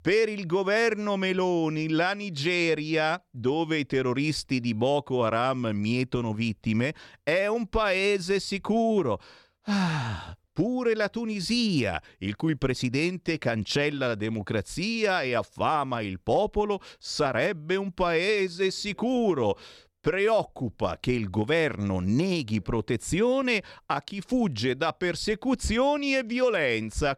per il governo Meloni la Nigeria dove i terroristi di Boko Haram mietono vittime è un paese sicuro ah Pure la Tunisia, il cui presidente cancella la democrazia e affama il popolo, sarebbe un paese sicuro. Preoccupa che il governo neghi protezione a chi fugge da persecuzioni e violenza,